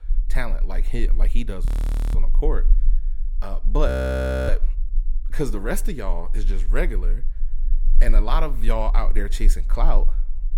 talent like him, like he does on a court. Uh, but because the rest of y'all is just regular, and a lot of y'all out there chasing clout